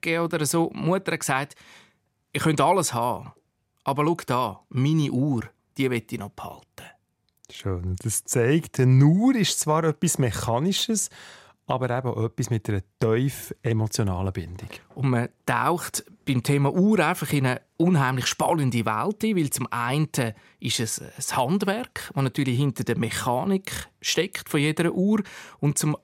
oder so. Die Mutter hat gesagt: Ich könnte alles haben, aber lueg da, meine Uhr, die will ich noch behalten. Schön. Das zeigt, eine Uhr ist zwar etwas Mechanisches, aber eben etwas mit einer teuf emotionalen Bindung. Und man taucht beim Thema Uhr einfach in eine unheimlich spannende Welt zum einen ist es ein Handwerk, das natürlich hinter der Mechanik steckt von jeder Uhr steckt, und zum